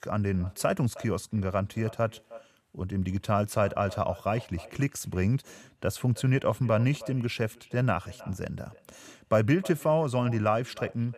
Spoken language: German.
an den Zeitungskiosken garantiert hat, und im Digitalzeitalter auch reichlich Klicks bringt, das funktioniert offenbar nicht im Geschäft der Nachrichtensender. Bei Bild TV sollen die Live-Strecken